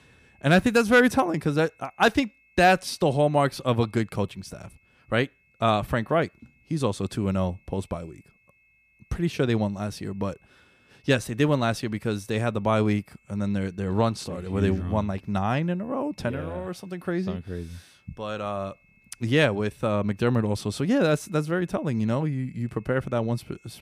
And I think that's very telling because I, I think that's the hallmarks of a good coaching staff, right? Uh, Frank Wright, he's also 2 and 0 post bye week. Pretty sure they won last year, but yes, they did win last year because they had the bye week and then their, their run started they where they wrong. won like nine in a row, 10 yeah. in a row, or something crazy. Something crazy. But, uh, yeah, with uh, McDermott also. So yeah, that's that's very telling. You know, you you prepare for that one spe-